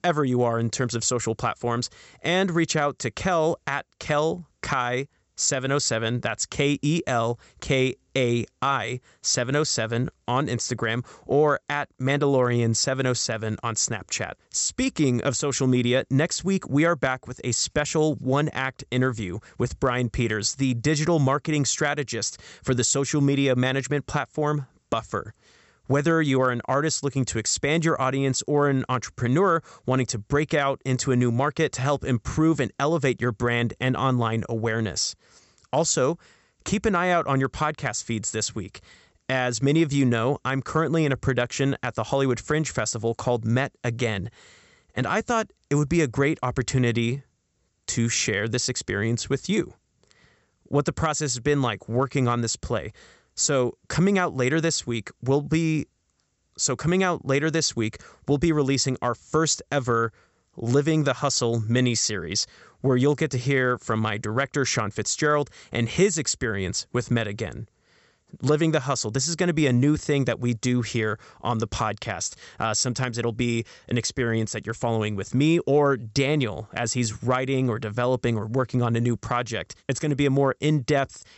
you are in terms of social platforms. And reach out to Kel at KelKai. 707, that's K E L K A I 707 on Instagram or at Mandalorian 707 on Snapchat. Speaking of social media, next week we are back with a special one act interview with Brian Peters, the digital marketing strategist for the social media management platform Buffer. Whether you are an artist looking to expand your audience or an entrepreneur wanting to break out into a new market to help improve and elevate your brand and online awareness. Also, keep an eye out on your podcast feeds this week, as many of you know, I'm currently in a production at the Hollywood Fringe Festival called Met Again, and I thought it would be a great opportunity to share this experience with you, what the process has been like working on this play. So coming out later this week, we'll be so coming out later this week, we'll be releasing our first ever Living the Hustle miniseries where you'll get to hear from my director sean fitzgerald and his experience with med again living the hustle this is going to be a new thing that we do here on the podcast uh, sometimes it'll be an experience that you're following with me or daniel as he's writing or developing or working on a new project it's going to be a more in-depth